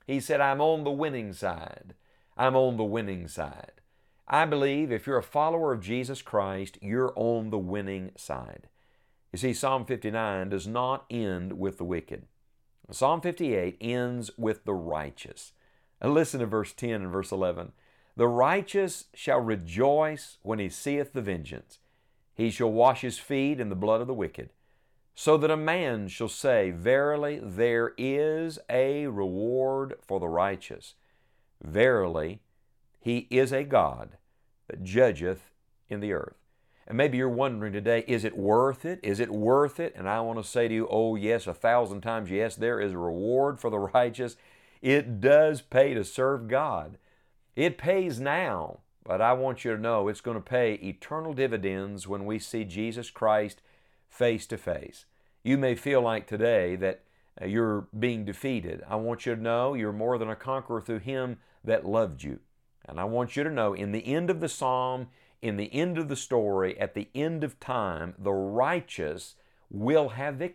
He said, I'm on the winning side. I'm on the winning side. I believe if you're a follower of Jesus Christ, you're on the winning side. You see, Psalm 59 does not end with the wicked. Psalm 58 ends with the righteous. Now listen to verse 10 and verse 11. The righteous shall rejoice when he seeth the vengeance, he shall wash his feet in the blood of the wicked. So that a man shall say, Verily, there is a reward for the righteous. Verily, He is a God that judgeth in the earth. And maybe you're wondering today, is it worth it? Is it worth it? And I want to say to you, Oh, yes, a thousand times yes, there is a reward for the righteous. It does pay to serve God. It pays now, but I want you to know it's going to pay eternal dividends when we see Jesus Christ. Face to face. You may feel like today that you're being defeated. I want you to know you're more than a conqueror through Him that loved you. And I want you to know in the end of the psalm, in the end of the story, at the end of time, the righteous will have